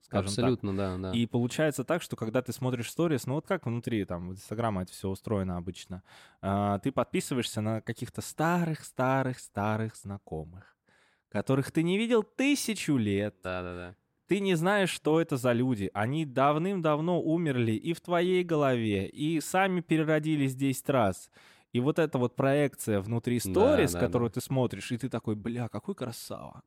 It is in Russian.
Скажем Абсолютно так. Абсолютно, да, да. И получается так, что когда ты смотришь сторис, ну, вот как внутри, там, в Инстаграме это все устроено обычно, ты подписываешься на каких-то старых, старых, старых знакомых, которых ты не видел тысячу лет. Да, да, да. Ты не знаешь, что это за люди. Они давным-давно умерли и в твоей голове, и сами переродились 10 раз. И вот эта вот проекция внутри с да, да, которую да. ты смотришь, и ты такой, бля, какой красава!